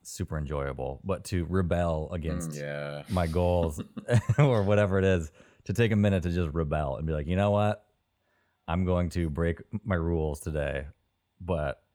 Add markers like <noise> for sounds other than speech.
super enjoyable, but to rebel against mm, yeah. my goals <laughs> <laughs> or whatever it is, to take a minute to just rebel and be like, you know what? I'm going to break my rules today, but